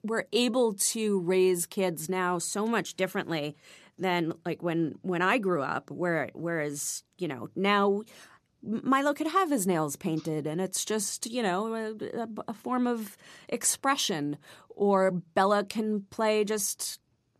we're able to raise kids now so much differently than like when when I grew up. Where, whereas you know now Milo could have his nails painted, and it's just you know a, a form of expression. Or Bella can play just